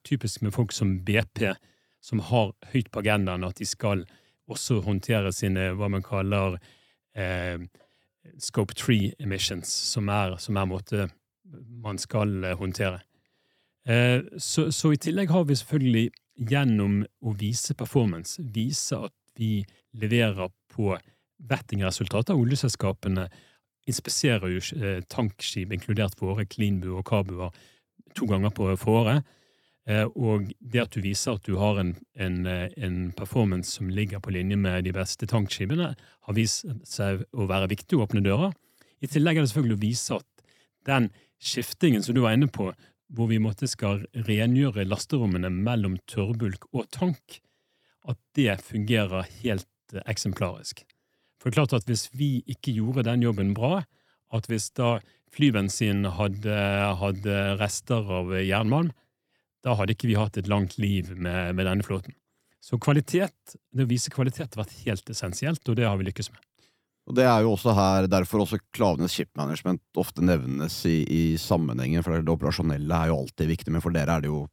typisk med folk som BP, som har høyt på agendaen at de skal også håndtere sine hva man kaller eh, Scope 3 Emissions, som er, som er måte man skal håndtere. Eh, så, så i tillegg har vi selvfølgelig, gjennom å vise performance, vise at vi leverer på vettingresultater. Oljeselskapene inspiserer tankskip, inkludert våre, Cleanbu og Cabua, to ganger på året. Og det at du viser at du har en, en, en performance som ligger på linje med de beste tankskipene, har vist seg å være viktig å åpne dører. I tillegg er det selvfølgelig å vise at den skiftingen som du var inne på, hvor vi måtte skal rengjøre lasterommene mellom tørrbulk og tank, at det fungerer helt eksemplarisk. For det er klart at hvis vi ikke gjorde den jobben bra, at hvis Flyvensin hadde, hadde rester av jernmalm, da hadde ikke vi hatt et langt liv med, med denne flåten. Så kvalitet, det å vise kvalitet har vært helt essensielt, og det har vi lykkes med. Og Det er jo også her derfor også Klavenes Shipmanagement ofte nevnes i, i sammenhengen, for det operasjonelle er jo alltid viktig, men for dere er det jo,